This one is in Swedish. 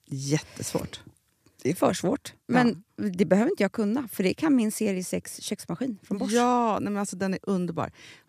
Jättesvårt. Det För svårt. Men ja. det behöver inte jag kunna, för det kan min serie 6-köksmaskin. Ja, men alltså den är underbar.